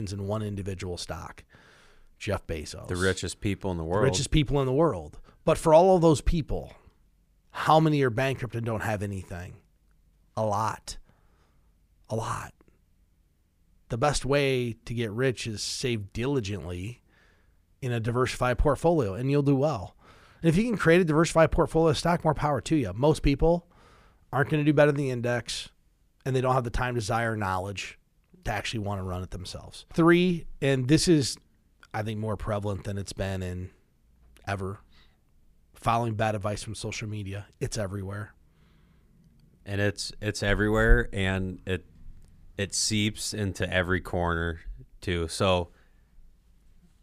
in one individual stock, Jeff Bezos. The richest people in the world. The richest people in the world. But for all of those people, how many are bankrupt and don't have anything? A lot. A lot, the best way to get rich is save diligently in a diversified portfolio, and you'll do well and if you can create a diversified portfolio, stock more power to you. most people aren't going to do better than the index, and they don't have the time desire or knowledge to actually want to run it themselves three and this is I think more prevalent than it's been in ever following bad advice from social media it's everywhere, and it's it's everywhere, and it it seeps into every corner too so